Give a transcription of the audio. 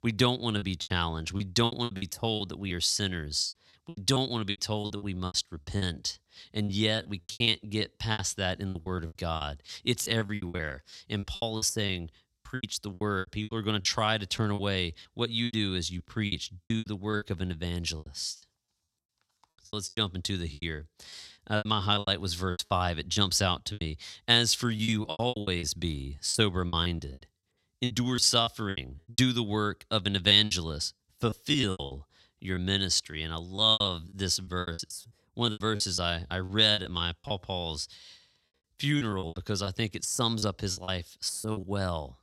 We don't want to be challenged, we don't want to be told that we are sinners. We don't want to be told that we must repent. And yet we can't get past that in the word of God. It's everywhere. And Paul is saying, preach the word. People are going to try to turn away what you do as you preach. Do the work of an evangelist. So let's jump into the here. Uh, my highlight was verse five. It jumps out to me. As for you, always be sober minded, endure suffering, do the work of an evangelist, fulfill. Your ministry. And I love this verse. It's one of the verses I, I read at my Paul Paul's funeral because I think it sums up his life so well